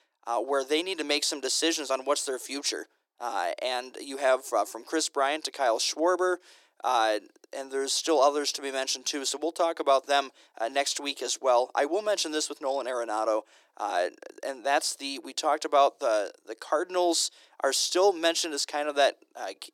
Uh, where they need to make some decisions on what's their future, uh, and you have uh, from Chris Bryant to Kyle Schwarber, uh, and there's still others to be mentioned too. So we'll talk about them uh, next week as well. I will mention this with Nolan Arenado, uh, and that's the we talked about the the Cardinals are still mentioned as kind of that. Uh, uh,